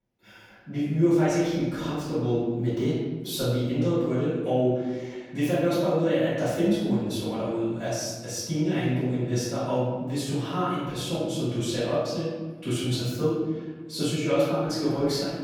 vi, vi var faktisk ikke helt comfortable med det, så vi ændrede på det, og vi fandt også bare ud af, at der findes gode investorer derude. Altså, at Stine er en god investor, og hvis du har en person, som du ser op til, du synes er fed, så synes jeg også bare, at man skal rykke sig